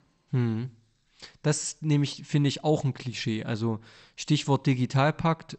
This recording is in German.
Hm. Das nämlich, finde ich auch ein Klischee, also Stichwort Digitalpakt,